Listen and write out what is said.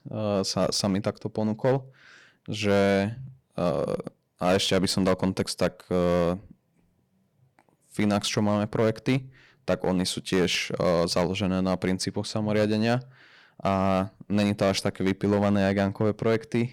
sa, sa mi takto ponúkol, že, uh, a ešte aby som dal kontext, tak uh, FINAX, čo máme projekty, tak oni sú tiež uh, založené na princípoch samoriadenia a není to až také vypilované aj gankové projekty,